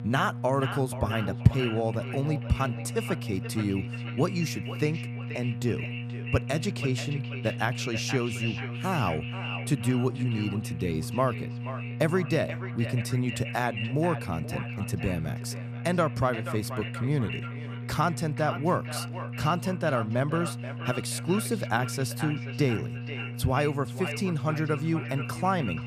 Not articles behind a paywall that only pontificate to you what you should think and do, but education that actually shows you how. To do what you need in today's market. Every day, we continue to add more content into BAMX and our private Facebook community. Content that works, content that our members have exclusive access to daily. It's why over 1,500 of you and climbing